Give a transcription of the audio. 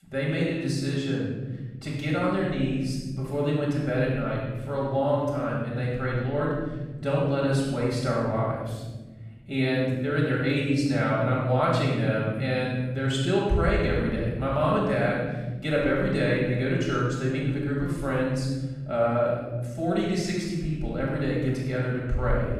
they made a decision to get on their knees before they went to bed at night for a long time and they prayed, Lord, don't let us waste our lives. And they're in their 80s now, and I'm watching them and they're still praying every day. My mom and dad get up every day and they go to church, they meet with a group of friends uh 40 to 60 people every day get together to pray